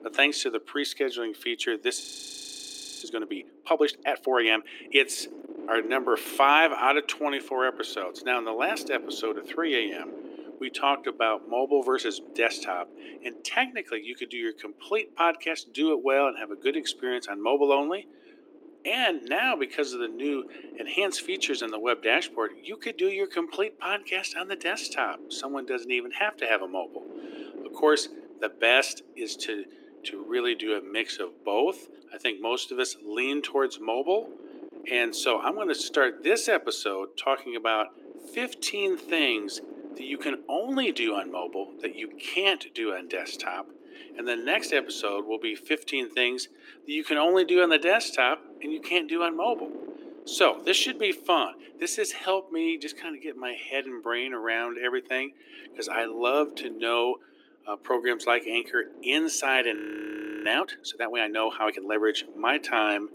but thanks to the pre scheduling feature, this is going to be published at 4 a.m. It's our number five out of 24 episodes. Now, in the last episode at 3 a.m., we talked about mobile versus desktop. And technically, you could do your complete podcast, do it well, and have a good experience on mobile only. And now, because of the new enhanced features in the web dashboard, you could do your complete podcast on the desktop. Someone doesn't even have to have a mobile. Of course, the best is to. To really do a mix of both. I think most of us lean towards mobile. And so I'm going to start this episode talking about 15 things that you can only do on mobile that you can't do on desktop. And the next episode will be 15 things that you can only do on the desktop and you can't do on mobile. So this should be fun. This has helped me just kind of get my head and brain around everything because I love to know. Uh, programs like Anchor inside and out. So that way I know how I can leverage my time